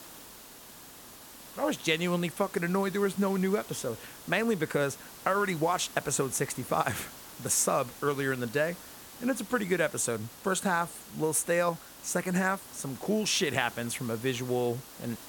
But I was genuinely fucking annoyed there was no new episode, mainly because I already watched episode 65, the sub, earlier in the day, and it's a pretty good episode. First half, a little stale. Second half, some cool shit happens from a visual and